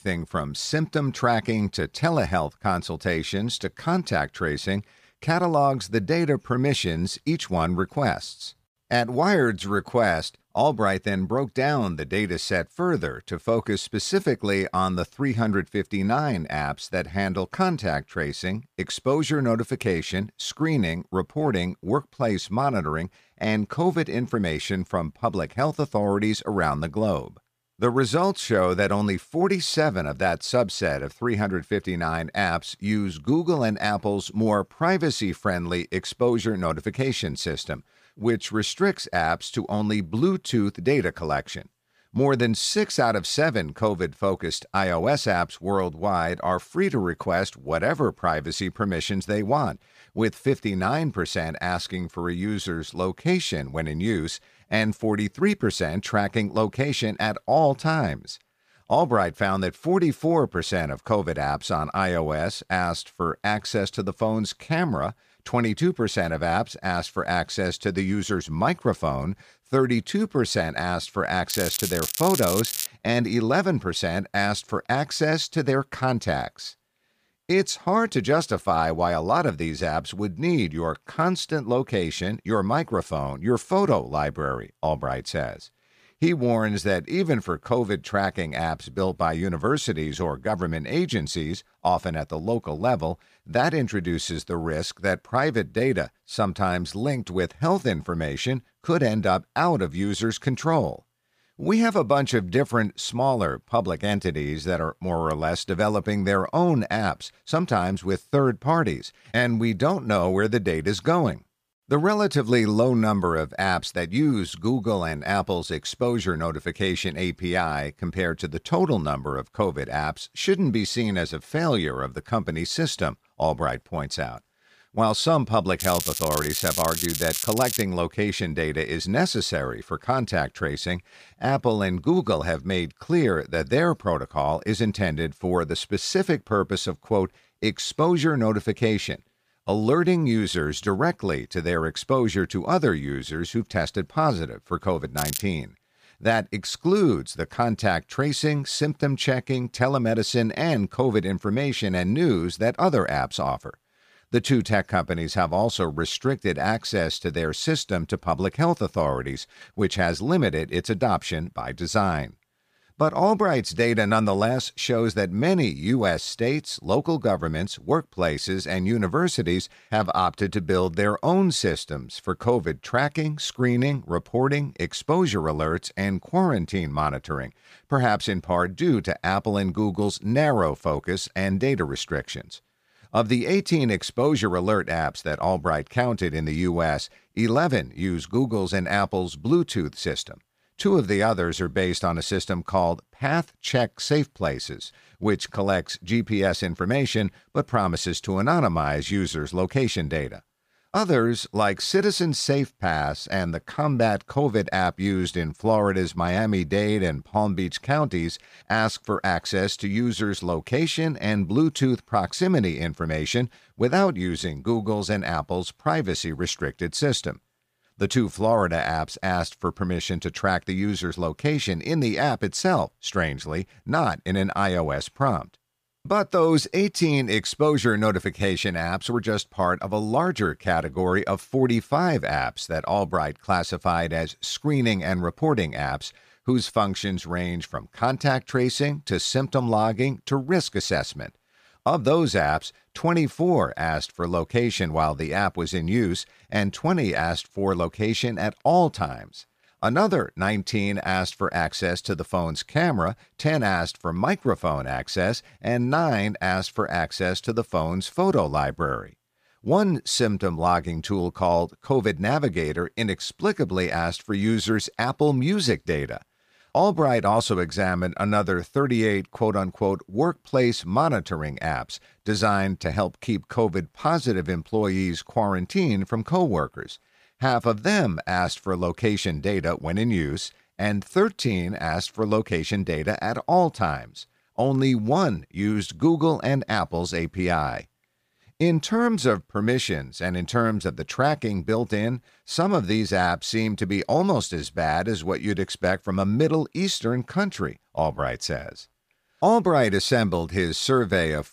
from symptom tracking to telehealth consultations to contact tracing, catalogs the data permissions each one requests. At Wired's request, Albright then broke down the data set further to focus specifically on the 359 apps that handle contact tracing, exposure notification, screening, reporting, workplace monitoring, and COVID information from public health authorities around the globe. The results show that only 47 of that subset of 359 apps use Google and Apple's more privacy friendly exposure notification system. Which restricts apps to only Bluetooth data collection. More than six out of seven COVID focused iOS apps worldwide are free to request whatever privacy permissions they want, with 59% asking for a user's location when in use and 43% tracking location at all times. Albright found that 44% of COVID apps on iOS asked for access to the phone's camera. 22% of apps asked for access to the user's microphone, 32% asked for access to their photos, and 11% asked for access to their contacts. It's hard to justify why a lot of these apps would need your constant location, your microphone, your photo library, Albright says. He warns that even for COVID tracking apps built by universities or government agencies, often at the local level, that introduces the risk that private data, sometimes linked with health information, could end up out of users' control. We have a bunch of different smaller public entities that are more or less developing their own apps, sometimes with third parties, and we don't know where the data is going. The relatively low number of apps that use Google and Apple's exposure notification API compared to the total number of COVID apps shouldn't be seen as a failure of the company's system, Albright points out. While some public health authorities have argued that collecting location data is necessary for contact tracing, Apple and Google have made clear that their protocol is intended for the specific purpose of, quote, exposure notification. Alerting users directly to their exposure to other users who've tested positive for COVID 19. That excludes the contact tracing, symptom checking, telemedicine, and COVID information and news that other apps offer. The two tech companies have also restricted access to their system to public health authorities, which has limited its adoption by design. But Albright's data nonetheless shows that many U.S. states, local governments, workplaces, and universities have opted to build their own systems for COVID tracking, screening, reporting, exposure alerts, and quarantine monitoring, perhaps in part due to Apple and Google's narrow focus and data restrictions. Of the 18 exposure alert apps that Albright counted in the U.S., 11 use Google's and Apple's Bluetooth system. Two of the others are based on a system called PathCheck Safe Places, which collects GPS information but promises to anonymize users' location data. Others, like Citizen SafePass and the Combat COVID app used in Florida's Miami-Dade and Palm Beach counties, ask for access to users' location and Bluetooth proximity information without using Google's and Apple's privacy-restricted system. The two Florida apps asked for permission to track the user's location in the app itself, strangely, not in an iOS prompt. But those 18 exposure notification apps were just part of a larger category of 45 apps that Albright classified as screening and reporting apps, whose functions range from contact tracing to symptom logging to risk assessment. Of those apps, 24 asked for location while the app was in use, and 20 asked for location at all times. Another 19 asked for access to the phone's camera, 10 asked for microphone access, and 9 asked for access to the phone's photo library. One symptom logging tool called COVID Navigator inexplicably asked for users' Apple Music data. Albright also examined another 38 quote unquote workplace monitoring apps designed to help keep COVID positive employees quarantined from coworkers. Half of them asked for location data when in use, and 13 asked for location data at all times. Only one used Google and Apple's API. In terms of permissions and in terms of the tracking built in, some of these apps seem to be almost as bad as what you'd expect from a Middle Eastern country, Albright says. Albright assembled his survey of